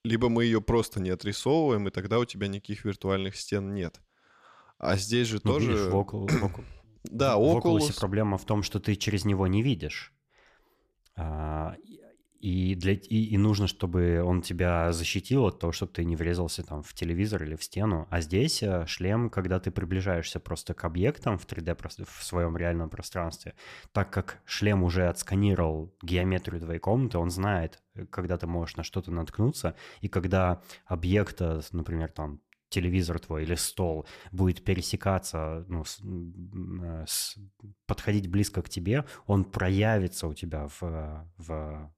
Либо мы ее просто не отрисовываем, и тогда у тебя никаких виртуальных стен нет. А здесь же ну, тоже. Видишь, в окулусе Ocul... Ocul... да, Oculus. проблема в том, что ты через него не видишь. А- и, для, и, и нужно, чтобы он тебя защитил от того, чтобы ты не врезался там, в телевизор или в стену. А здесь шлем, когда ты приближаешься просто к объектам в 3D, в своем реальном пространстве, так как шлем уже отсканировал геометрию твоей комнаты, он знает, когда ты можешь на что-то наткнуться, и когда объекта, например, там телевизор твой или стол, будет пересекаться, ну, с, с, подходить близко к тебе, он проявится у тебя в... в